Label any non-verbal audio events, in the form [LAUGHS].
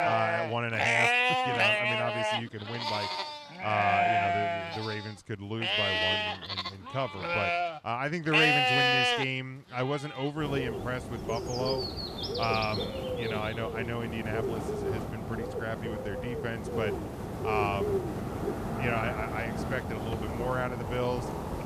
uh, at one and a half. [LAUGHS] you know, I mean, obviously you can win by. Uh, you know the the Ravens could lose by one and and, and cover, but uh, I think the Ravens win this game. I wasn't overly impressed with Buffalo. Um, you know I know I know Indianapolis is, has been pretty scrappy with their defense, but um, you know I I expected a little bit more out of the Bills.